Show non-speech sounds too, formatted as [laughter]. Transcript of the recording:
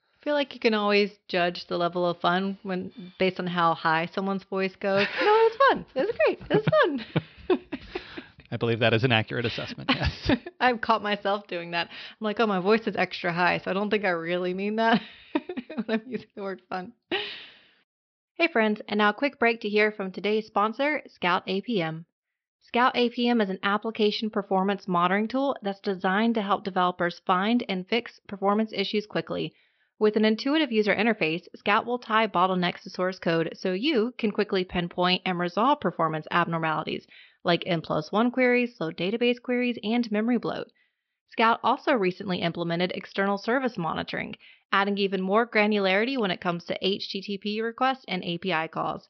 I feel like you can always judge the level of fun when based on how high someone's voice goes. [laughs] no, it was fun. It was great. It was fun. [laughs] i believe that is an accurate assessment yes [laughs] i've caught myself doing that i'm like oh my voice is extra high so i don't think i really mean that [laughs] when i'm using the word fun hey friends and now a quick break to hear from today's sponsor scout apm scout apm is an application performance monitoring tool that's designed to help developers find and fix performance issues quickly with an intuitive user interface scout will tie bottlenecks to source code so you can quickly pinpoint and resolve performance abnormalities like N plus one queries, slow database queries, and memory bloat. Scout also recently implemented external service monitoring, adding even more granularity when it comes to HTTP requests and API calls.